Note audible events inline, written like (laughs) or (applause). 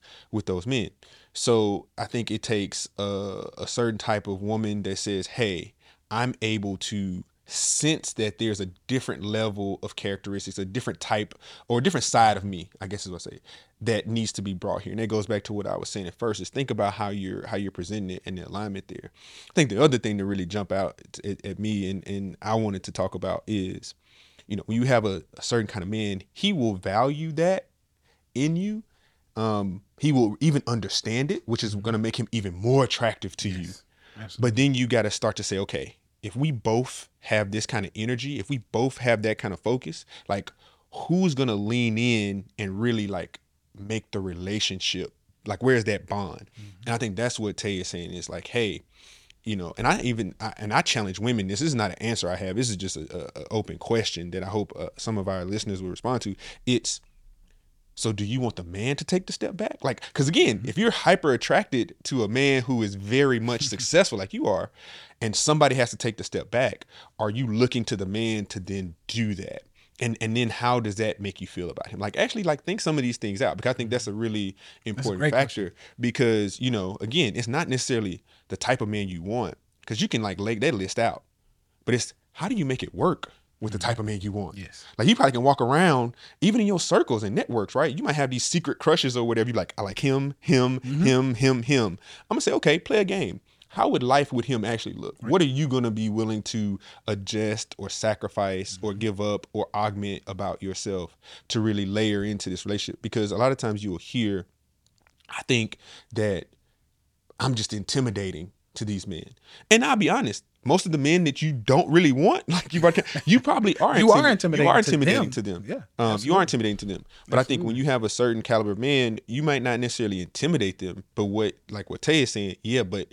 with those men. So I think it takes a, a certain type of woman that says, "Hey, I'm able to." sense that there's a different level of characteristics a different type or a different side of me i guess is what i say that needs to be brought here and it goes back to what i was saying at first is think about how you're how you're presenting it and the alignment there i think the other thing to really jump out at, at me and, and i wanted to talk about is you know when you have a, a certain kind of man he will value that in you um, he will even understand it which is going to make him even more attractive to yes. you Absolutely. but then you got to start to say okay if we both have this kind of energy if we both have that kind of focus like who's going to lean in and really like make the relationship like where is that bond mm-hmm. and i think that's what tay is saying is like hey you know and i even I, and i challenge women this is not an answer i have this is just an open question that i hope uh, some of our listeners will respond to it's so do you want the man to take the step back? Like cuz again, if you're hyper attracted to a man who is very much successful like you are and somebody has to take the step back, are you looking to the man to then do that? And and then how does that make you feel about him? Like actually like think some of these things out because I think that's a really important a factor question. because, you know, again, it's not necessarily the type of man you want cuz you can like lay that list out. But it's how do you make it work? With the type of man you want. Yes. Like you probably can walk around, even in your circles and networks, right? You might have these secret crushes or whatever you like. I like him, him, mm-hmm. him, him, him. I'm gonna say, okay, play a game. How would life with him actually look? Right. What are you gonna be willing to adjust or sacrifice mm-hmm. or give up or augment about yourself to really layer into this relationship? Because a lot of times you will hear, I think that I'm just intimidating. To these men and i'll be honest most of the men that you don't really want like you you probably are (laughs) you, intimidating you are intimidating to, intimidating them. to them yeah um absolutely. you are intimidating to them but absolutely. i think when you have a certain caliber of man you might not necessarily intimidate them but what like what tay is saying yeah but